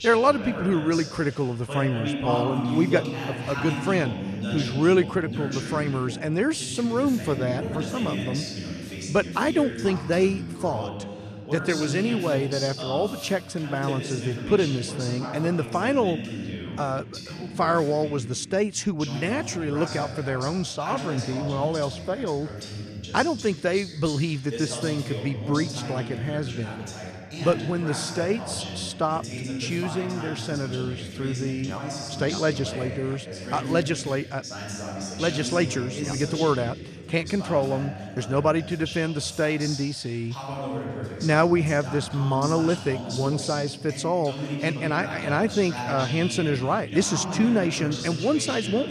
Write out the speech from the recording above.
There are a lot of people who are really critical of the framers, Paul. And we've got a, mm-hmm. a good friend who's really critical of the framers. And there's some room for that mm-hmm. for some of them. But I don't think they thought. That there was any way that after all the checks and balances they'd put in this thing, and then the final uh, firewall was the states who would naturally look out for their own sovereignty mm-hmm. when all else failed. I don't think they believed that this thing could be breached like it has been. But when the states stopped choosing their senators through the yep. state yep. Legislators, yep. Uh, legislate, uh, legislatures, yep. let me get the word out, can't control them, there's nobody to defend the state in DC now we have this monolithic one size fits all and, and, I, and I think uh, hansen is right this is two nations and one size won't